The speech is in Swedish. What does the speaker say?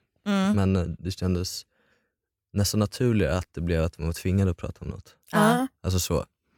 men det kändes nästan naturligt att det blev att man var tvingad att prata om något. Uh-huh. Alltså så.